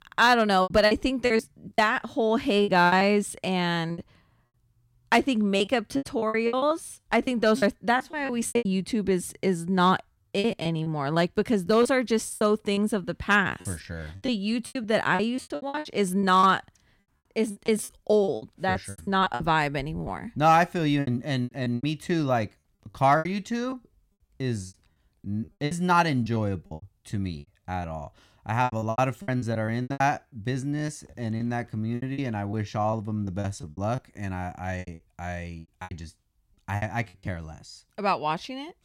I don't know, but I think there's that whole hey guys and I think makeup tutorials, I think those are that's why we say YouTube is is not it anymore. Like because those are just so things of the past. For sure. The YouTube that I used to watch is not is is old. That's sure. not a vibe anymore. No, I feel you and and, and me too like car YouTube is is not enjoyable to me at all. I have a lot of friends that are in that business and in that community and I wish all of them the best of luck and I I I I just I I could care less. About watching it?